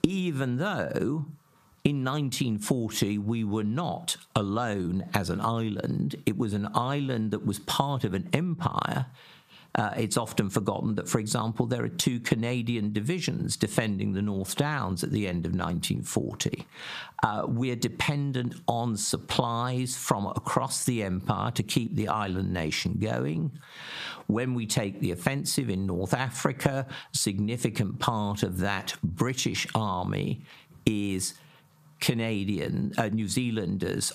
Even though in 1940 we were not alone as an island, it was an island that was part of an empire. Uh, it's often forgotten that, for example, there are two Canadian divisions defending the North Downs at the end of 1940. Uh, We're dependent on supplies from across the empire to keep the island nation going. When we take the offensive in North Africa, a significant part of that British army is Canadian, uh, New Zealanders,